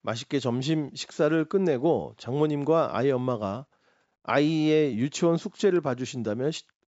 맛있게 점심 식사를 끝내고 장모님과 아이 엄마가 아이의 유치원 숙제를 봐주신다면